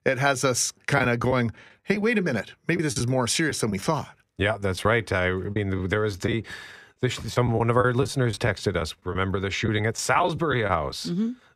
it has us kind of going hey wait a minute maybe this is more serious than we thought yeah that's right i mean there is the the sh- some one of our listeners texted us remember the shooting at salisbury house